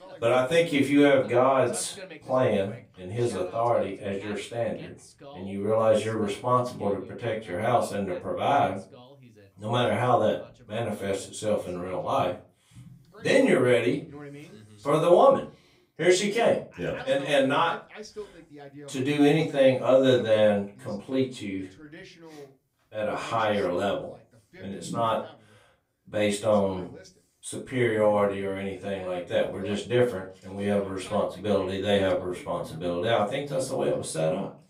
But I think if you have God's plan and his authority as your standard and you realize you're responsible to protect your house and to provide no matter how that manifests itself in real life, then you're ready for the woman. Here she came. Yeah. And and not to do anything other than complete you at a higher level. And it's not based on superiority or anything like that. We're just different and we have a responsibility. They have a responsibility. I think that's the way it was set up.